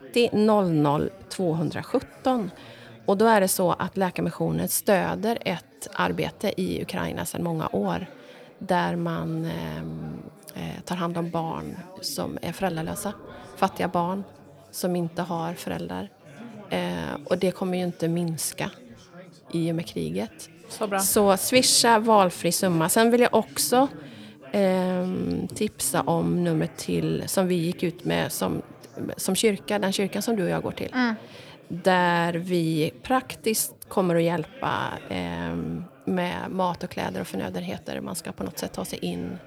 00 217. Mm. Och då är det så att Läkarmissionen stöder ett arbete i Ukraina sedan många år där man eh, tar hand om barn som är föräldralösa. Fattiga barn som inte har föräldrar. Eh, och det kommer ju inte minska i och med kriget. Så, bra. så swisha valfri summa. Sen vill jag också tipsa om numret till som vi gick ut med som, som kyrka, den kyrkan som du och jag går till mm. där vi praktiskt kommer att hjälpa eh, med mat, och kläder och förnödenheter. Man ska på något sätt ta sig in